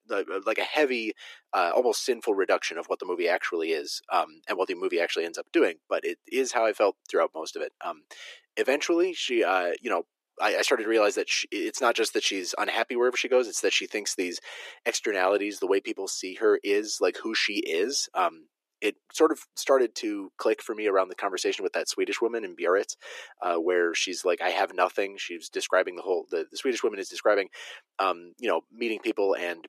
a like a heavy uh, almost sinful reduction of what the movie actually is um, and what the movie actually ends up doing but it is how i felt throughout most of it um eventually she uh you know i started to realize that she, it's not just that she's unhappy wherever she goes it's that she thinks these externalities the way people see her is like who she is um, it sort of started to click for me around the conversation with that swedish woman in biarritz uh, where she's like i have nothing she's describing the whole the, the swedish woman is describing um, you know meeting people and